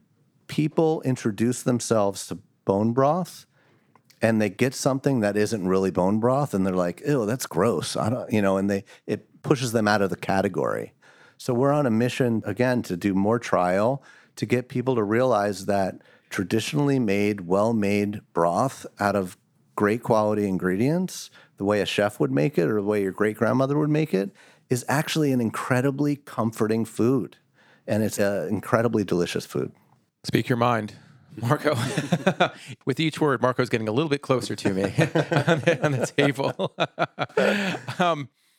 people introduce themselves to bone broth and they get something that isn't really bone broth and they're like oh that's gross I don't you know and they, it pushes them out of the category so, we're on a mission again to do more trial to get people to realize that traditionally made, well made broth out of great quality ingredients, the way a chef would make it or the way your great grandmother would make it, is actually an incredibly comforting food. And it's an incredibly delicious food. Speak your mind, Marco. With each word, Marco's getting a little bit closer to me on, the, on the table. um,